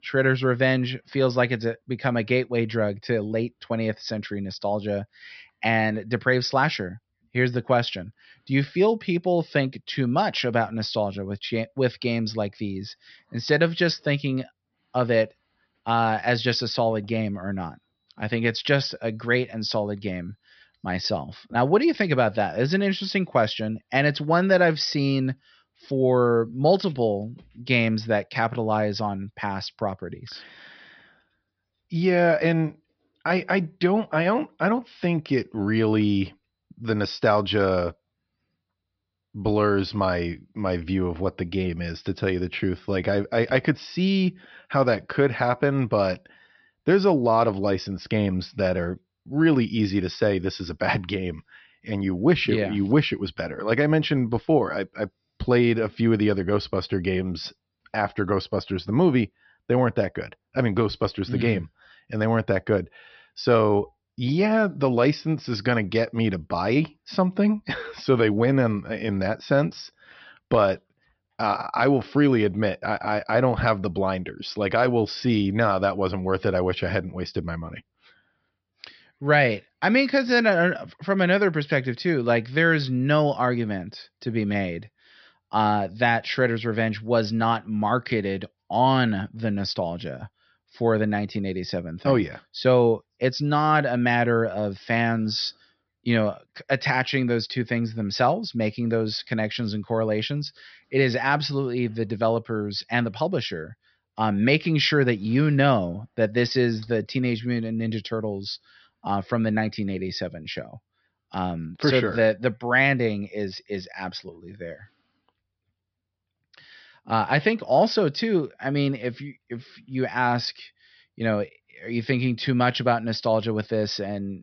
Trader's revenge feels like it's a, become a gateway drug to late 20th century nostalgia and depraved slasher Here's the question. Do you feel people think too much about nostalgia with, cha- with games like these instead of just thinking of it uh, as just a solid game or not? I think it's just a great and solid game myself. Now, what do you think about that It's an interesting question? And it's one that I've seen for multiple games that capitalize on past properties. Yeah. And I, I don't, I don't, I don't think it really, the nostalgia blurs my, my view of what the game is to tell you the truth. Like I, I, I could see how that could happen, but there's a lot of licensed games that are really easy to say, this is a bad game and you wish it, yeah. you wish it was better. Like I mentioned before, I, I played a few of the other Ghostbuster games after Ghostbusters, the movie, they weren't that good. I mean, Ghostbusters, the mm-hmm. game, and they weren't that good. So, yeah, the license is going to get me to buy something. so they win in, in that sense. But uh, I will freely admit, I, I, I don't have the blinders. Like, I will see, no, that wasn't worth it. I wish I hadn't wasted my money. Right. I mean, because from another perspective, too, like, there is no argument to be made uh, that Shredder's Revenge was not marketed on the nostalgia. For the 1987, thing. oh yeah. So it's not a matter of fans, you know, c- attaching those two things themselves, making those connections and correlations. It is absolutely the developers and the publisher um, making sure that you know that this is the Teenage Mutant Ninja Turtles uh, from the 1987 show. Um, for so sure, the the branding is is absolutely there. Uh, i think also too i mean if you if you ask you know are you thinking too much about nostalgia with this and